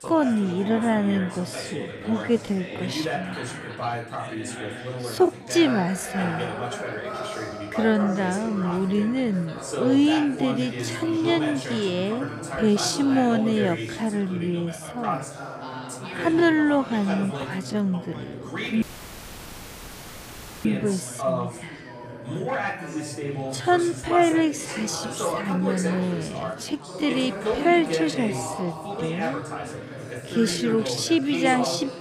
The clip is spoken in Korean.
일어나는 것을 보게 될 것입니다. 속지 마세요. 그런 다음 우리는 의인들이 천년기에 배심원의 역할을 위해서 하늘로 가는 과정들을 공부했습니다. 1844년에 책들이 펼쳐졌을 때 게시록 12장